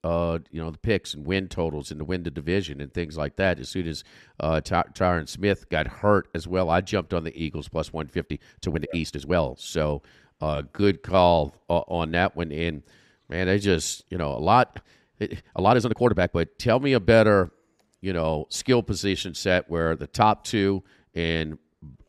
Uh, you know the picks and win totals and the to win the division and things like that. As soon as uh, Ty- Tyron Smith got hurt as well, I jumped on the Eagles plus one hundred and fifty to win the yeah. East as well. So uh, good call uh, on that one. And man, they just you know a lot. It, a lot is on the quarterback, but tell me a better you know skill position set where the top two in,